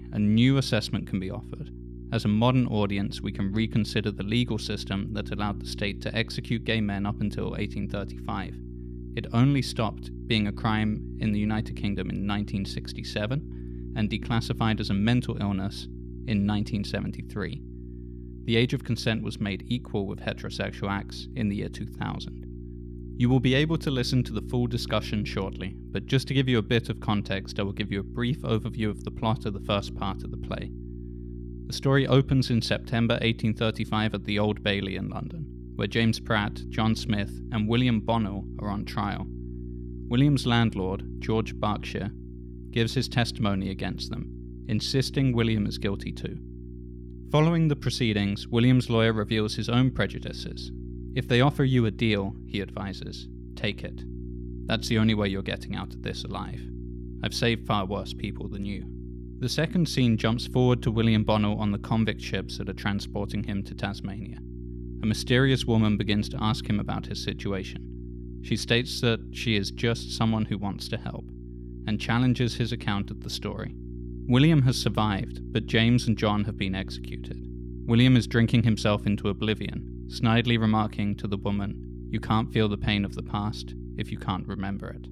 a new assessment can be offered. As a modern audience, we can reconsider the legal system that allowed the state to execute gay men up until 1835. It only stopped being a crime in the United Kingdom in 1967 and declassified as a mental illness in 1973. The age of consent was made equal with heterosexual acts in the year 2000. You will be able to listen to the full discussion shortly, but just to give you a bit of context, I will give you a brief overview of the plot of the first part of the play. The story opens in September 1835 at the Old Bailey in London, where James Pratt, John Smith, and William Bonnell are on trial. William's landlord, George Berkshire, gives his testimony against them, insisting William is guilty too. Following the proceedings, William's lawyer reveals his own prejudices. If they offer you a deal, he advises, take it. That's the only way you're getting out of this alive. I've saved far worse people than you. The second scene jumps forward to William Bonnell on the convict ships that are transporting him to Tasmania. A mysterious woman begins to ask him about his situation. She states that she is just someone who wants to help, and challenges his account of the story. William has survived, but James and John have been executed. William is drinking himself into oblivion, snidely remarking to the woman, You can't feel the pain of the past if you can't remember it.